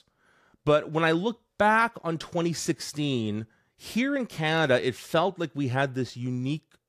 but when i look Back on 2016, here in Canada, it felt like we had this unique